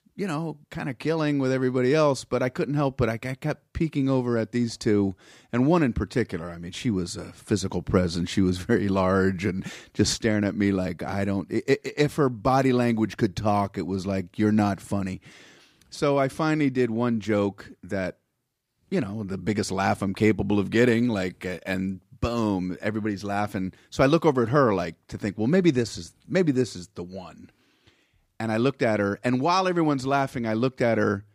you know, kind of killing with everybody else, but I couldn't help but I kept peeking over at these two. And one in particular, I mean, she was a physical presence. She was very large and just staring at me like, I don't. If her body language could talk, it was like, you're not funny. So I finally did one joke that. You know, the biggest laugh I'm capable of getting, like, and boom, everybody's laughing. So I look over at her, like, to think, well, maybe this, is, maybe this is the one. And I looked at her, and while everyone's laughing, I looked at her,